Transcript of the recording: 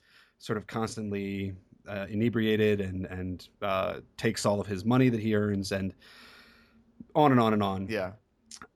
sort of constantly uh, inebriated and and uh, takes all of his money that he earns, and on and on and on. Yeah, uh,